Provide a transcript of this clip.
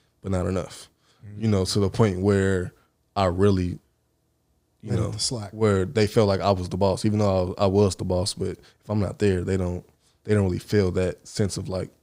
but not enough. Mm-hmm. You know, to the point where I really you, you know the slack. where they felt like I was the boss even though I, I was the boss, but if I'm not there, they don't they don't really feel that sense of like